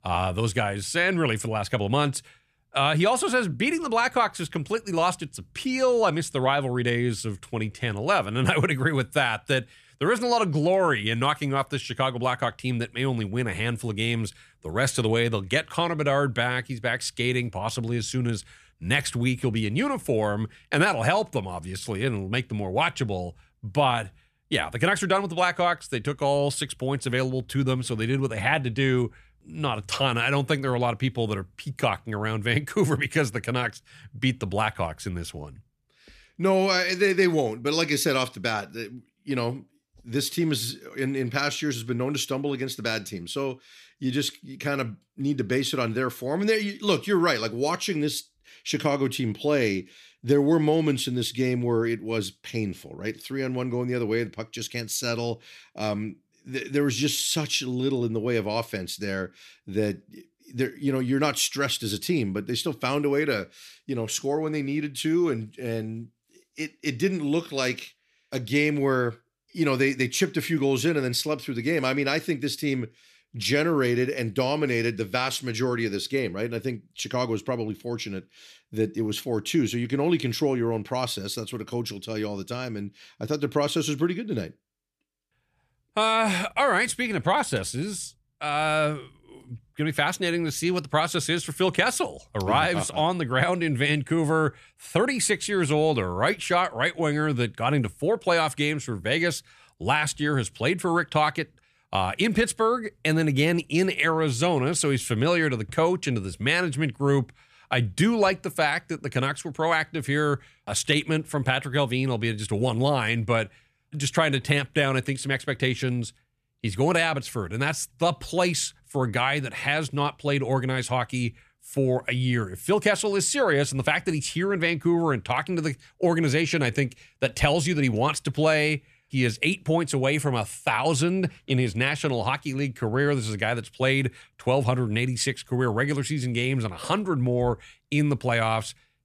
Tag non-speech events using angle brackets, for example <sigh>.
Uh, those guys, and really for the last couple of months. Uh, he also says, beating the Blackhawks has completely lost its appeal. I miss the rivalry days of 2010 11, and I would agree with that, that there isn't a lot of glory in knocking off this Chicago Blackhawk team that may only win a handful of games the rest of the way. They'll get Connor Bedard back. He's back skating, possibly as soon as next week he'll be in uniform, and that'll help them, obviously, and it'll make them more watchable. But yeah, the Canucks are done with the Blackhawks. They took all six points available to them, so they did what they had to do. Not a ton. I don't think there are a lot of people that are peacocking around Vancouver because the Canucks beat the Blackhawks in this one. No, I, they they won't. But like I said off the bat, they, you know this team is in in past years has been known to stumble against the bad team. So you just you kind of need to base it on their form. And there, you, look, you're right. Like watching this Chicago team play, there were moments in this game where it was painful. Right, three on one going the other way, the puck just can't settle. Um, there was just such little in the way of offense there that they' you know you're not stressed as a team but they still found a way to you know score when they needed to and and it it didn't look like a game where you know they they chipped a few goals in and then slept through the game I mean I think this team generated and dominated the vast majority of this game right and I think Chicago is probably fortunate that it was four two so you can only control your own process that's what a coach will tell you all the time and I thought the process was pretty good tonight. Uh, all right. Speaking of processes, uh, going to be fascinating to see what the process is for Phil Kessel. Arrives <laughs> on the ground in Vancouver, 36 years old, a right shot, right winger that got into four playoff games for Vegas last year. Has played for Rick Tockett uh, in Pittsburgh and then again in Arizona. So he's familiar to the coach and to this management group. I do like the fact that the Canucks were proactive here. A statement from Patrick I'll be just a one line, but just trying to tamp down i think some expectations he's going to abbotsford and that's the place for a guy that has not played organized hockey for a year if phil kessel is serious and the fact that he's here in vancouver and talking to the organization i think that tells you that he wants to play he is eight points away from a thousand in his national hockey league career this is a guy that's played 1286 career regular season games and 100 more in the playoffs